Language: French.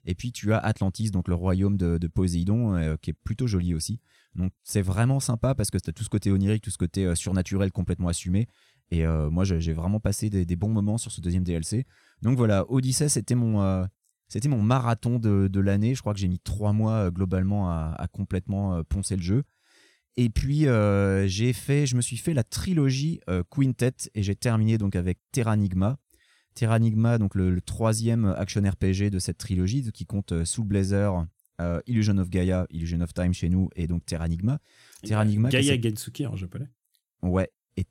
et puis tu as Atlantis, donc le royaume de, de Poséidon euh, qui est plutôt joli aussi. Donc c'est vraiment sympa parce que t'as tout ce côté onirique, tout ce côté euh, surnaturel complètement assumé et euh, moi, j'ai vraiment passé des, des bons moments sur ce deuxième DLC. Donc voilà, Odyssey, c'était mon, euh, c'était mon marathon de, de l'année. Je crois que j'ai mis trois mois euh, globalement à, à complètement euh, poncer le jeu. Et puis euh, j'ai fait, je me suis fait la trilogie euh, Quintet, et j'ai terminé donc avec Terra Nigma. Terra Nigma, donc le, le troisième action RPG de cette trilogie de, qui compte euh, Soul Blazer, euh, Illusion of Gaia, Illusion of Time chez nous, et donc Terra Nigma. Terra Nigma. Euh, Gaia Gensuki en japonais. Ouais. Et